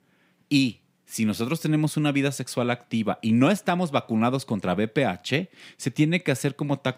y si nosotros tenemos una vida sexual activa y no estamos vacunados contra BPH, se tiene que hacer como